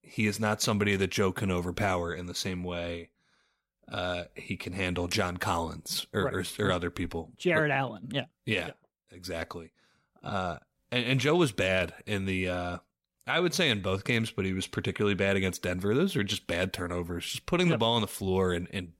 he is not somebody that Joe can overpower in the same way, uh, he can handle John Collins or, right. or, or other people. Jared right. Allen. Yeah. yeah. Yeah. Exactly. Uh, and, and Joe was bad in the, uh, I would say in both games, but he was particularly bad against Denver. Those are just bad turnovers, just putting yep. the ball on the floor in, in